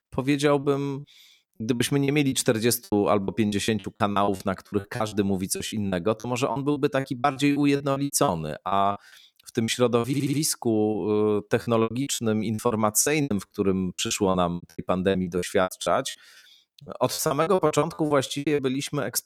powiedziałbym, gdybyśmy nie mieli 40 albo 50 kanałów, na których każdy mówi coś innego, to może on byłby taki bardziej ujednolicony. A w tym środowisku technologicznym, informacyjnym, w którym przyszło nam tej pandemii doświadczać, od samego początku właściwie byliśmy